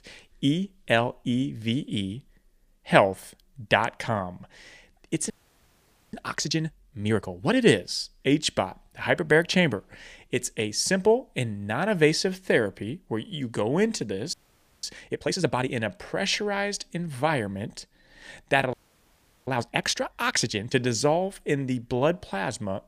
E L E V E health.com. It's an oxygen miracle. What it is HBOT, the hyperbaric chamber, it's a simple and non evasive therapy where you go into this, it places a body in a pressurized environment that allows extra oxygen to dissolve in the blood plasma